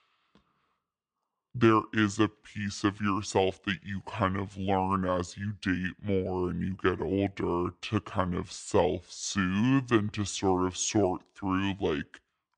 there is a piece of yourself that you kind of learn as you date more and you get older to kind of self soothe and to sort of sort through, like,